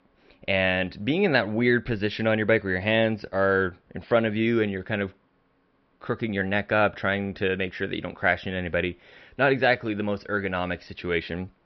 and being in that weird position on your bike where your hands are in front of you and you're kind of Crooking your neck up, trying to make sure that you don't crash into anybody. Not exactly the most ergonomic situation.